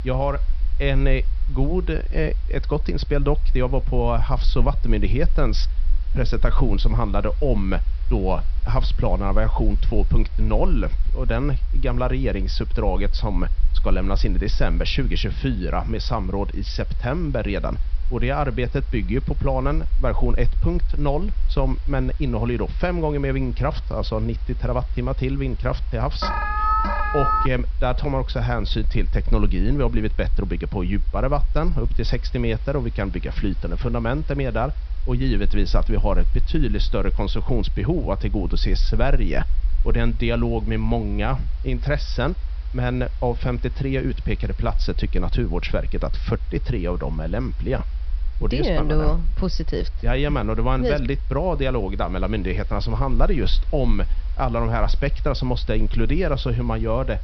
Jag har en God, ett gott inspel dock. Det jag var på Havs och vattenmyndighetens presentation som handlade om då version 2.0 och den gamla regeringsuppdraget som ska lämnas in i december 2024 med samråd i september redan. Och det arbetet bygger på planen version 1.0 som men innehåller då fem gånger mer vindkraft, alltså 90 terawattimmar till vindkraft till havs. Och där tar man också hänsyn till teknologin. Vi har blivit bättre att bygga på djupare vatten, upp till 60 meter och vi kan bygga flytande fundament där. Och givetvis att vi har ett betydligt större konsumtionsbehov att tillgodose i Sverige. Och det är en dialog med många intressen. Men av 53 utpekade platser tycker Naturvårdsverket att 43 av dem är lämpliga. Och det, det är, är ju ändå positivt. Jajamän, och det var en Vis. väldigt bra dialog där mellan myndigheterna som handlade just om alla de här aspekterna som måste inkluderas och hur man gör det